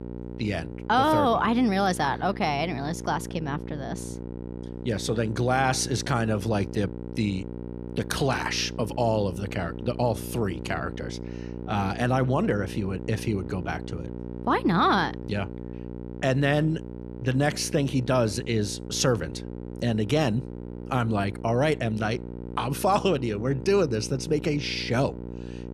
the end. Oh, the I didn't realize that. Okay. I didn't realize glass came after this. Yeah. So then glass is kind of like the the the clash of all of the character, all three characters, uh, and I wonder if he would, if he would go back to it. Why not? Yeah. And then the next thing he does is servant, and again, I'm like, all right, M Knight, I'm following you. We're doing this. Let's make a show.